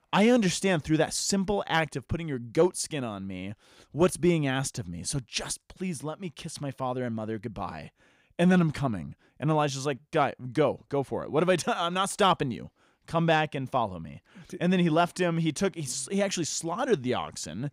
I understand through that simple act of putting your goat skin on me, what's being asked of me. So just please let me kiss my father and mother goodbye, and then I'm coming. And Elijah's like, "Guy, go, go for it. What have I done? I'm not stopping you. Come back and follow me." Dude. And then he left him. He took. He, he actually slaughtered the oxen